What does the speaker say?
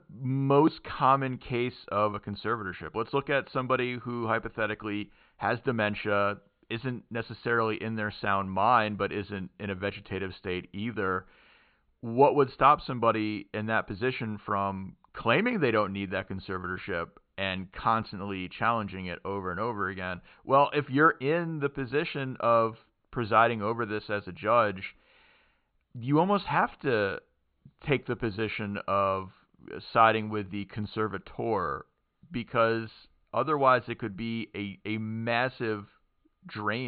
most common case of a conservatorship. Let's look at somebody who hypothetically has dementia, isn't necessarily in their sound mind, but isn't in a vegetative state either. What would stop somebody in that position from claiming they don't need that conservatorship? and constantly challenging it over and over again. Well, if you're in the position of presiding over this as a judge, you almost have to take the position of siding with the conservator because otherwise it could be a a massive